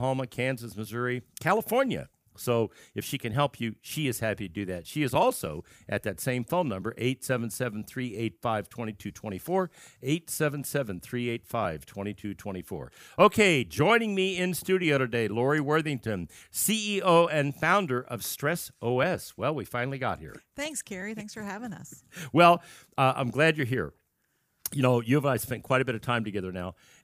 Kansas, Missouri, California. So, if she can help you, she is happy to do that. She is also at that same phone number, 877 385 2224. 877 385 2224. Okay, joining me in studio today, Lori Worthington, CEO and founder of Stress OS. Well, we finally got here. Thanks, Carrie. Thanks for having us. Well, uh, I'm glad you're here. You know, you and I spent quite a bit of time together now,